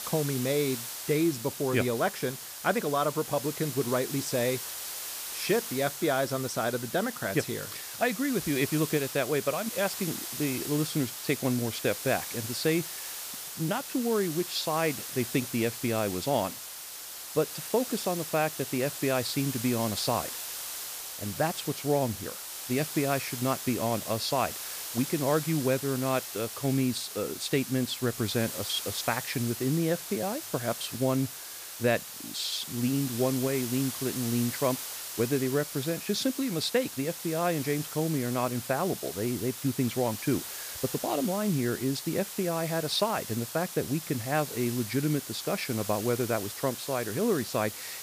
comey made days before yeah. the election, i think a lot of republicans would rightly say, shit, the fbi's on the side of the democrats yeah. here. i agree with you if you look at it that way, but i'm asking the listeners to take one more step back and to say, not to worry which side they think the FBI was on, but to focus on the fact that the FBI seemed to be on a side. And that's what's wrong here. The FBI should not be on a side. We can argue whether or not uh, Comey's uh, statements represent a, a faction within the FBI, perhaps one that leaned one way lean Clinton, lean Trump, whether they represent just simply a mistake. The FBI and James Comey are not infallible. They, they do things wrong too. But the bottom line here is the FBI had a side, and the fact that we can have a legitimate discussion about whether that was Trump's side or Hillary's side